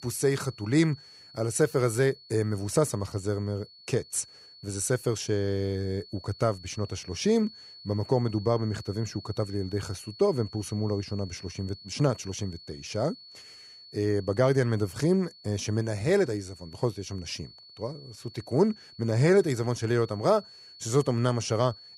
חתולים, על הספר הזה מבוסס המחזרמר קץ. וזה ספר שהוא כתב בשנות ה-30, במקור מדובר במכתבים שהוא כתב לילדי חסותו, והם פורסמו לראשונה בשנת 39. Uh, בגרדיאן מדווחים uh, שמנהל את העיזבון, בכל זאת יש שם נשים, את רואה? עשו תיקון, מנהל את העיזבון של אליוט אמרה, שזאת אמנם השערה,